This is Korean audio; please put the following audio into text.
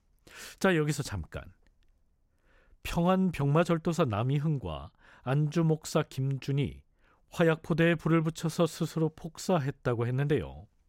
자 여기서 잠깐. 평안 병마 절도사 남이흥과 안주 목사 김준이 화약포대에 불을 붙여서 스스로 폭사했다고 했는데요.